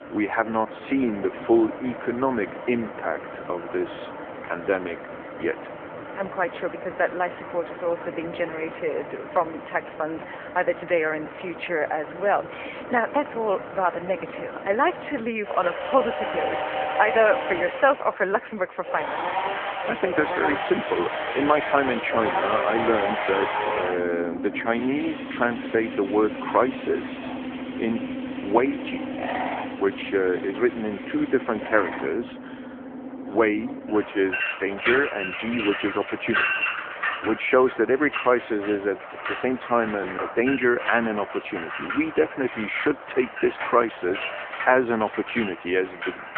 we have not seen the full economic impact of this pandemic yet. I'm quite sure because that life support is also being generated from tax funds, either today or in the future as well. Now, that's all rather negative. I like to leave on a positive note, either for yourself or for Luxembourg for Finance. I think that's very simple. In my time in China, I learned that uh, the Chinese translate the word crisis in Weiji. Which uh, is written in two different characters, way, which is danger, and G, which is opportunity, which shows that every crisis is at, at the same time an, a danger and an opportunity. We definitely should take this crisis as an opportunity, as the